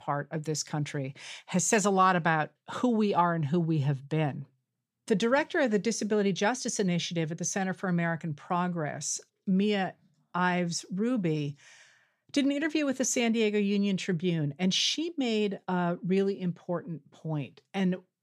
part of this country has says a lot about. Who we are and who we have been. The director of the Disability Justice Initiative at the Center for American Progress, Mia Ives Ruby, did an interview with the San Diego Union Tribune, and she made a really important point. And